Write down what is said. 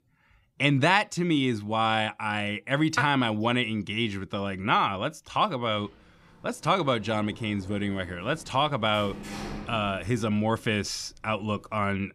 and that to me is why i every time i want to engage with the like nah let's talk about let's talk about john mccain's voting record let's talk about uh, his amorphous outlook on